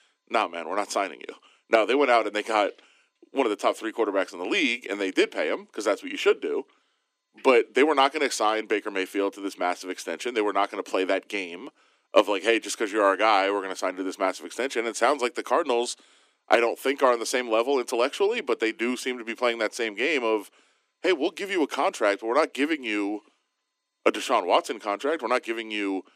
no nah, man we're not signing you Now they went out and they got one of the top three quarterbacks in the league and they did pay him because that's what you should do but they were not going to sign Baker Mayfield to this massive extension. They were not going to play that game of like, hey, just because you're our guy, we're going to sign to this massive extension. It sounds like the Cardinals, I don't think, are on the same level intellectually, but they do seem to be playing that same game of, hey, we'll give you a contract, but we're not giving you a Deshaun Watson contract. We're not giving you